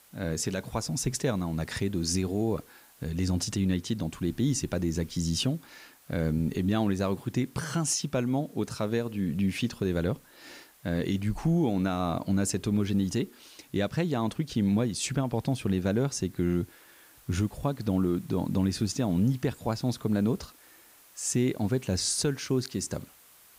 Euh, c'est de la croissance externe. On a créé de zéro euh, les entités United dans tous les pays. C'est pas des acquisitions. Euh, eh bien, on les a recrutés principalement au travers du, du filtre des valeurs. Euh, et du coup, on a, on a cette homogénéité. Et après, il y a un truc qui, moi, est super important sur les valeurs, c'est que je, je crois que dans, le, dans, dans les sociétés en hyper croissance comme la nôtre, c'est en fait la seule chose qui est stable.